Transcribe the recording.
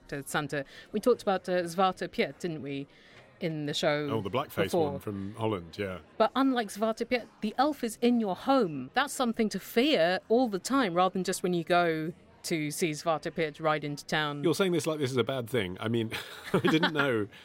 to Santa. We talked about uh, Zwarte Piet, didn't we? in the show oh the blackface before. one from holland yeah but unlike svartipet the elf is in your home that's something to fear all the time rather than just when you go to see svartipet ride into town you're saying this like this is a bad thing i mean i didn't know